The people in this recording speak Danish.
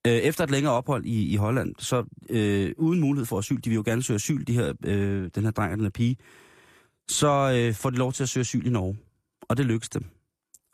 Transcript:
Øh, efter et længere ophold i, i Holland, så øh, uden mulighed for asyl, de vil jo gerne søge asyl, de her, øh, den her dreng, og den her pige, så øh, får de lov til at søge asyl i Norge, og det lykkes dem.